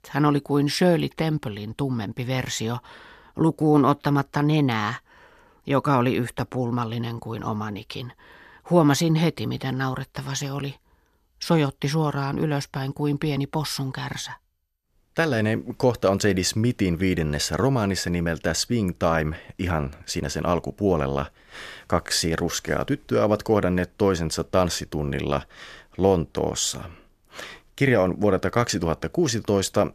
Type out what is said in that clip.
Hän oli kuin Shirley Templein tummempi versio, lukuun ottamatta nenää, joka oli yhtä pulmallinen kuin omanikin. Huomasin heti, miten naurettava se oli. Sojotti suoraan ylöspäin kuin pieni possun Tällainen kohta on J.D. Smithin viidennessä romaanissa nimeltä Swing Time, ihan siinä sen alkupuolella. Kaksi ruskeaa tyttöä ovat kohdanneet toisensa tanssitunnilla Lontoossa. Kirja on vuodelta 2016